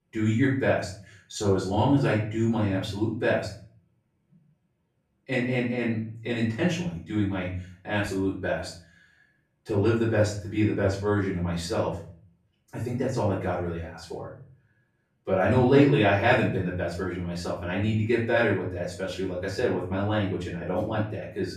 do your best so as long as i do my absolute best and and and, and intentionally doing my absolute best to live the best to be the best version of myself i think that's all that god really asked for but i know lately i haven't been the best version of myself and i need to get better with that especially like i said with my language and i don't like that cuz